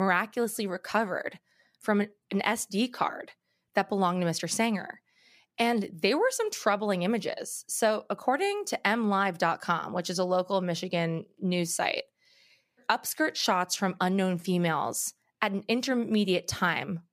recovered from an, an SD card that belonged to Mr. Sanger. And they were some troubling images. So according to mlive.com, which is a local Michigan news site, upskirt shots from unknown females at an intermediate time